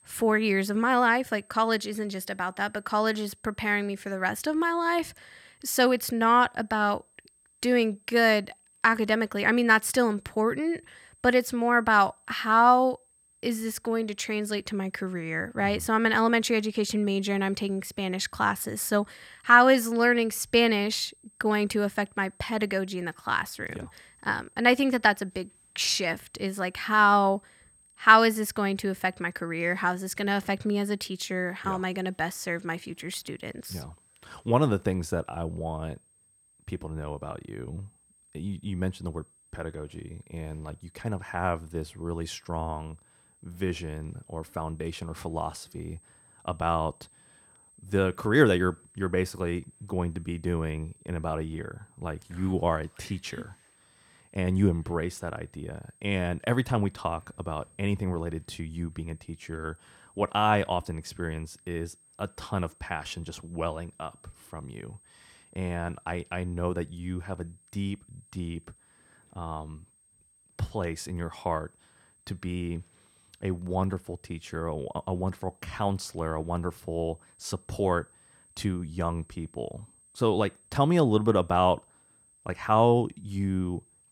four years of my life like college isn't just about that but college is preparing me for the rest of my life so it's not about doing good academically i mean that's still important but it's more about how is this going to translate to my career right so i'm an elementary education major and i'm taking spanish classes so how is learning spanish going to affect my pedagogy in the classroom yeah. um, and i think that that's a big shift is like how how is this going to affect my career how is this going to affect me as a teacher how yeah. am i going to best serve my future students yeah. One of the things that I want people to know about you, you, you mentioned the word pedagogy, and like you kind of have this really strong vision or foundation or philosophy about the career that you're you're basically going to be doing in about a year. Like you are a teacher, and you embrace that idea. And every time we talk about anything related to you being a teacher, what I often experience is a ton of passion just welling up from you and i, I know that you have a deep deep um, place in your heart to be a wonderful teacher a, a wonderful counselor a wonderful support to young people so like tell me a little bit about like how you